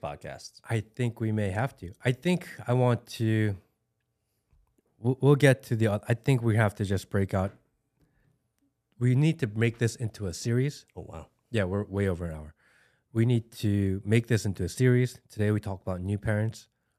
I think we may have to. I think I want to. We'll, we'll get to the. I think we have to just break out. We need to make this into a series. Oh wow! Yeah, we're way over an hour. We need to make this into a series. Today we talk about new parents.